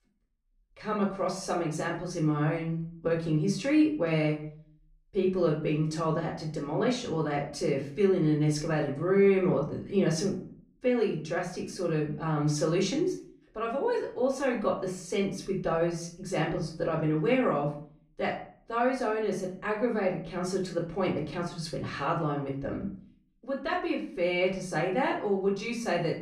come across some examples in my own working history where people have been told they had to demolish or that to fill in an excavated room, or the, you know, some fairly drastic sort of um, solutions. But I've always also got the sense with those examples that I've been aware of. Those owners had aggravated council to the point that council just went hardline with them. Would that be a fair to say that? Or would you say that